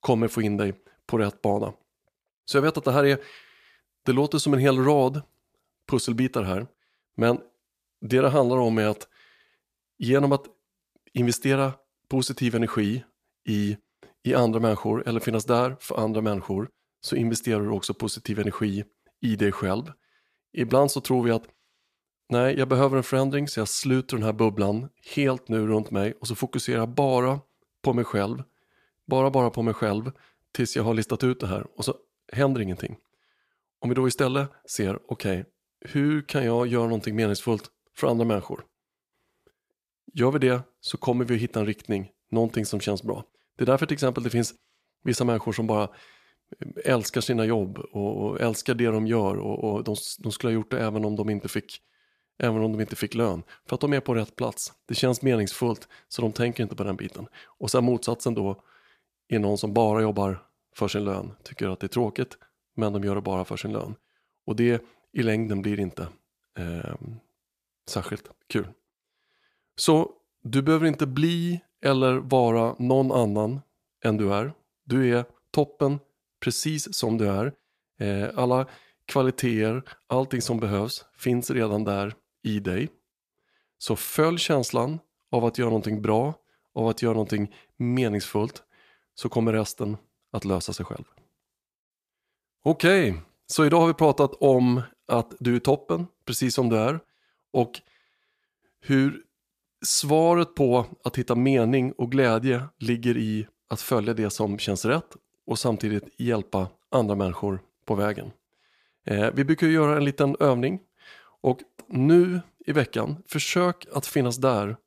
kommer få in dig på rätt bana. Så jag vet att det här är, det låter som en hel rad pusselbitar här, men det det handlar om är att Genom att investera positiv energi i, i andra människor eller finnas där för andra människor så investerar du också positiv energi i dig själv. Ibland så tror vi att nej, jag behöver en förändring så jag sluter den här bubblan helt nu runt mig och så fokuserar jag bara på mig själv, bara bara på mig själv tills jag har listat ut det här och så händer ingenting. Om vi då istället ser, okej, okay, hur kan jag göra någonting meningsfullt för andra människor? Gör vi det så kommer vi hitta en riktning, någonting som känns bra. Det är därför till exempel det finns vissa människor som bara älskar sina jobb och, och älskar det de gör och, och de, de skulle ha gjort det även om, de inte fick, även om de inte fick lön. För att de är på rätt plats. Det känns meningsfullt så de tänker inte på den biten. Och sen motsatsen då är någon som bara jobbar för sin lön, tycker att det är tråkigt men de gör det bara för sin lön. Och det i längden blir inte eh, särskilt kul. Så du behöver inte bli eller vara någon annan än du är. Du är toppen precis som du är. Alla kvaliteter, allting som behövs finns redan där i dig. Så följ känslan av att göra någonting bra, av att göra någonting meningsfullt så kommer resten att lösa sig själv. Okej, okay, så idag har vi pratat om att du är toppen precis som du är och hur Svaret på att hitta mening och glädje ligger i att följa det som känns rätt och samtidigt hjälpa andra människor på vägen. Vi brukar göra en liten övning och nu i veckan försök att finnas där